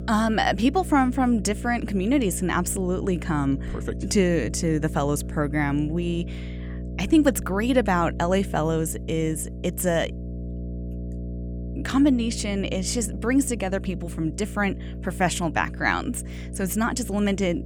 um, people from from different communities can absolutely come Perfect. to to the fellows program we i think what's great about l a fellows is it's a combination it just brings together people from different professional backgrounds so it's not just limited